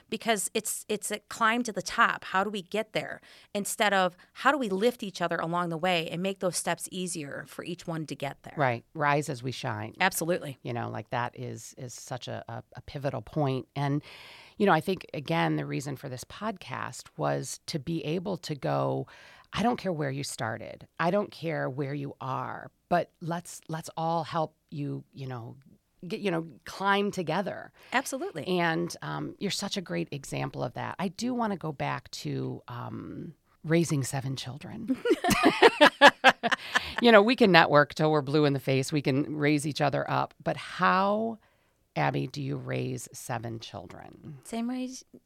because it's it's a climb to the top. How do we get there? And Instead of how do we lift each other along the way and make those steps easier for each one to get there? Right, rise as we shine. Absolutely. You know, like that is is such a, a pivotal point. And you know, I think again the reason for this podcast was to be able to go. I don't care where you started. I don't care where you are. But let's let's all help you. You know, get you know, climb together. Absolutely. And um, you're such a great example of that. I do want to go back to. Um, Raising seven children. you know, we can network till we're blue in the face. We can raise each other up. But how, Abby, do you raise seven children? Same way